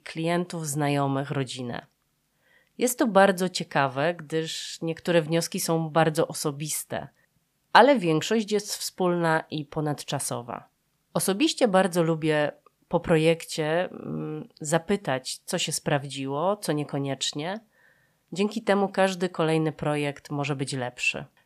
klientów, znajomych, rodzinę. Jest to bardzo ciekawe, gdyż niektóre wnioski są bardzo osobiste, ale większość jest wspólna i ponadczasowa. Osobiście bardzo lubię po projekcie m, zapytać co się sprawdziło, co niekoniecznie. Dzięki temu każdy kolejny projekt może być lepszy.